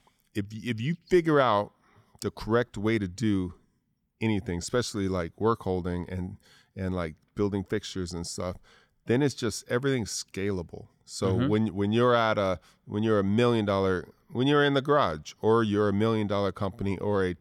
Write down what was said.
if if you figure out the correct way to do anything especially like work holding and and like building fixtures and stuff then it's just everything's scalable so mm-hmm. when when you're at a when you're a million dollar when you're in the garage or you're a million dollar company or a